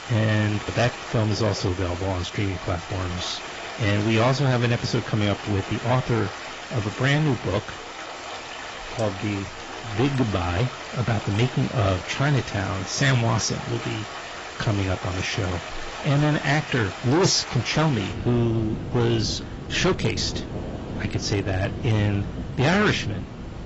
And that film is also available on streaming platforms. And we also have an episode coming up with the author of a brand new book called The Big Buy about the making of Chinatown. Sam Wasson will be coming up on the show. And then actor Lewis canchelmi, who was showcased, I could say that in The Irishman,